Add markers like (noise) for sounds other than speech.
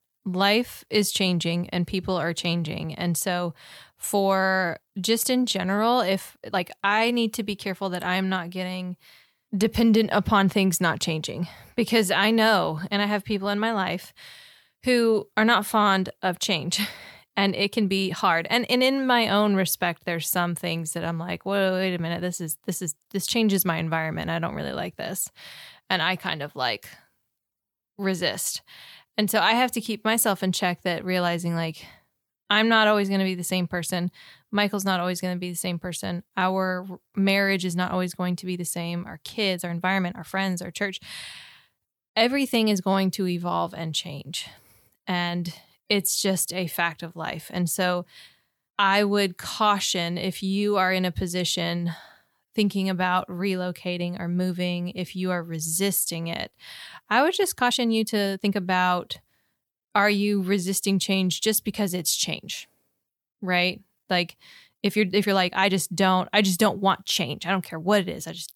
life is changing and people are changing. And so for just in general, if like I need to be careful that I'm not getting dependent upon things not changing because I know, and I have people in my life who are not fond of change. (laughs) And it can be hard. And and in my own respect, there's some things that I'm like, whoa, wait a minute, this is this is this changes my environment. I don't really like this. And I kind of like resist. And so I have to keep myself in check that realizing like I'm not always gonna be the same person, Michael's not always gonna be the same person, our marriage is not always going to be the same, our kids, our environment, our friends, our church. Everything is going to evolve and change. And it's just a fact of life. And so I would caution if you are in a position thinking about relocating or moving, if you are resisting it, I would just caution you to think about are you resisting change just because it's change? Right? Like if you're if you're like I just don't I just don't want change. I don't care what it is. I just